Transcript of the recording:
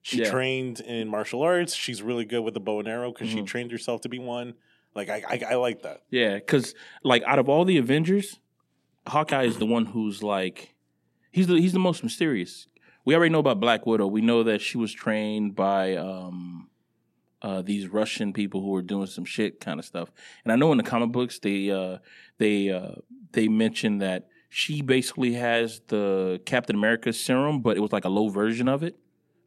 she yeah. trained in martial arts she's really good with the bow and arrow because mm-hmm. she trained herself to be one like i i, I like that yeah because like out of all the avengers hawkeye is the one who's like he's the he's the most mysterious we already know about black widow we know that she was trained by um uh these Russian people who are doing some shit kind of stuff, and I know in the comic books they uh they uh, they mentioned that she basically has the Captain America serum, but it was like a low version of it,